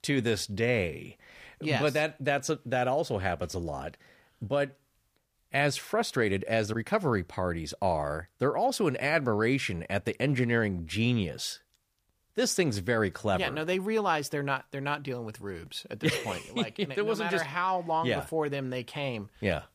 To this day, yes. but that that's a, that also happens a lot. But as frustrated as the recovery parties are, they're also in admiration at the engineering genius. This thing's very clever. Yeah, no, they realize they're not they're not dealing with rubes at this point. Like it was not matter just, how long yeah. before them they came. Yeah,